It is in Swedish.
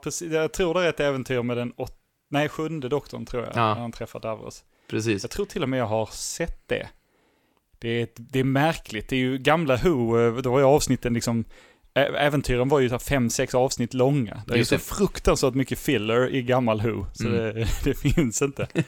precis. Jag tror det är ett äventyr med den åt, nej, sjunde doktorn, tror jag, ja. när han träffar Davros. precis Jag tror till och med jag har sett det. Det är, det är märkligt. Det är ju gamla Who, då var ju avsnitten liksom... Ä- äventyren var ju så här fem, sex avsnitt långa. Det Just är ju så it- fruktansvärt mycket filler i gammal Who, så mm. det finns det inte.